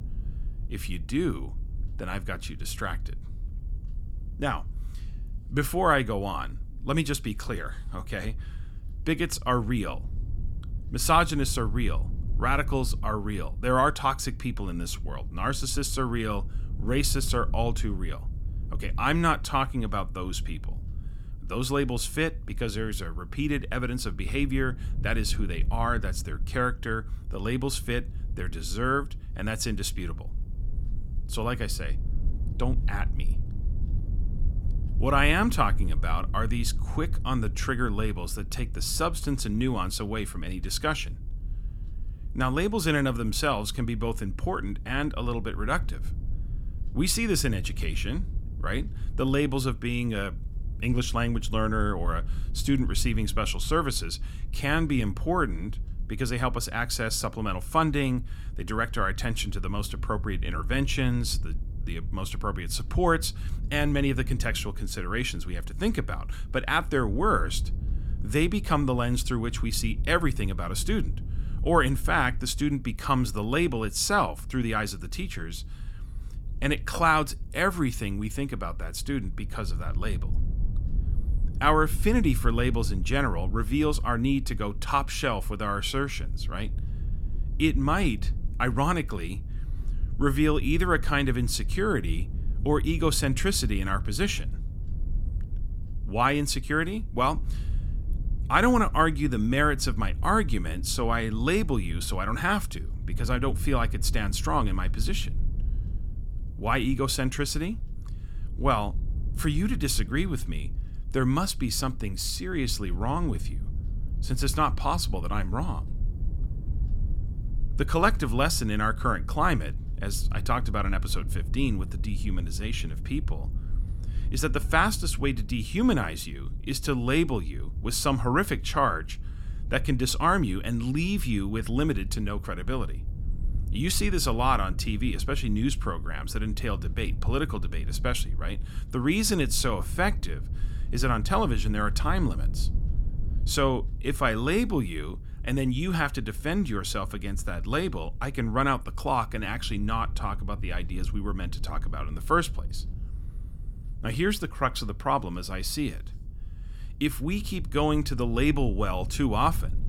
If you do, then I've got you distracted. Now, before I go on, let me just be clear, okay? Bigots are real. Misogynists are real. Radicals are real. There are toxic people in this world. Narcissists are real. Racists are all too real. Okay, I'm not talking about those people. Those labels fit because there is a repeated evidence of behavior. That is who they are. That's their character. The labels fit. They're deserved, and that's indisputable. So, like I say, don't at me what i am talking about are these quick on the trigger labels that take the substance and nuance away from any discussion now labels in and of themselves can be both important and a little bit reductive we see this in education right the labels of being a english language learner or a student receiving special services can be important because they help us access supplemental funding they direct our attention to the most appropriate interventions the, the most appropriate supports and many of the contextual considerations we have to think about. But at their worst, they become the lens through which we see everything about a student. Or, in fact, the student becomes the label itself through the eyes of the teachers, and it clouds everything we think about that student because of that label. Our affinity for labels in general reveals our need to go top shelf with our assertions, right? It might, ironically, reveal either a kind of insecurity. Or egocentricity in our position. Why insecurity? Well, I don't want to argue the merits of my argument, so I label you so I don't have to, because I don't feel I could stand strong in my position. Why egocentricity? Well, for you to disagree with me, there must be something seriously wrong with you, since it's not possible that I'm wrong. The collective lesson in our current climate. As I talked about in episode 15 with the dehumanization of people, is that the fastest way to dehumanize you is to label you with some horrific charge that can disarm you and leave you with limited to no credibility. You see this a lot on TV, especially news programs that entail debate, political debate, especially, right? The reason it's so effective is that on television there are time limits. So if I label you, and then you have to defend yourself against that label. I can run out the clock and actually not talk about the ideas we were meant to talk about in the first place. Now, here's the crux of the problem as I see it. If we keep going to the label well too often,